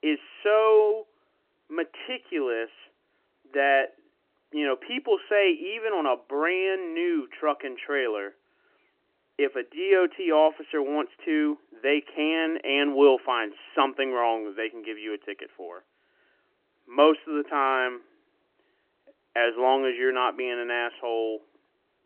is so meticulous that you know people say even on a brand new truck and trailer, if a DOT officer wants to, they can and will find something wrong that they can give you a ticket for. Most of the time, as long as you're not being an asshole,